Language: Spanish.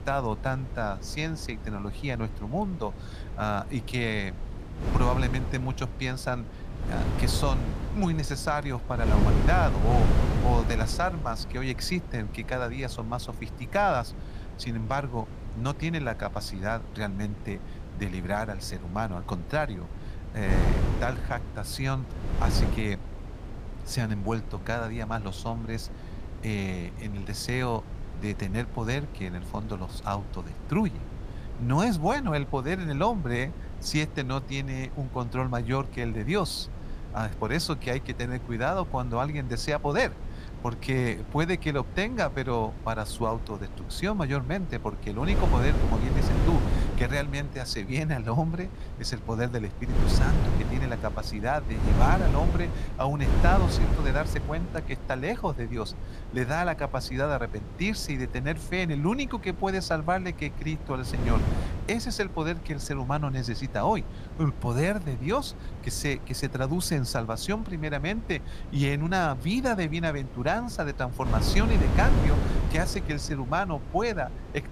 tanta ciencia y tecnología a nuestro mundo uh, y que probablemente muchos piensan que son muy necesarios para la humanidad, o, o de las armas que hoy existen, que cada día son más sofisticadas, sin embargo, no tienen la capacidad realmente de librar al ser humano, al contrario, eh, tal jactación hace que se han envuelto cada día más los hombres eh, en el deseo de tener poder que en el fondo los autodestruye. No es bueno el poder en el hombre si éste no tiene un control mayor que el de Dios. Ah, es por eso que hay que tener cuidado cuando alguien desea poder, porque puede que lo obtenga, pero para su autodestrucción mayormente, porque el único poder, como bien dices tú, que realmente hace bien al hombre es el poder del Espíritu Santo, que tiene la capacidad de llevar al hombre a un estado, ¿cierto?, de darse cuenta que está lejos de Dios. Le da la capacidad de arrepentirse y de tener fe en el único que puede salvarle, que es Cristo al Señor. Ese es el poder que el ser humano necesita hoy, el poder de Dios que se, que se traduce en. En salvación primeramente y en una vida de bienaventuranza, de transformación y de cambio que hace que el ser humano pueda